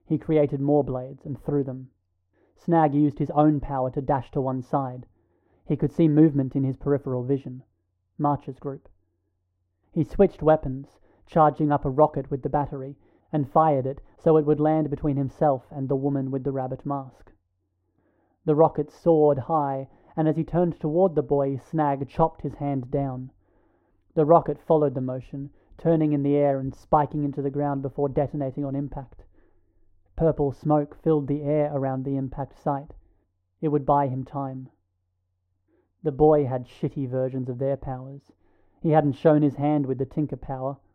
He created more blades and threw them. Snag used his own power to dash to one side. He could see movement in his peripheral vision. March's group. He switched weapons, charging up a rocket with the battery, and fired it so it would land between himself and the woman with the rabbit mask. The rocket soared high, and as he turned toward the boy, Snag chopped his hand down. The rocket followed the motion, turning in the air and spiking into the ground before detonating on impact. Purple smoke filled the air around the impact site. It would buy him time. The boy had shitty versions of their powers. He hadn't shown his hand with the tinker power,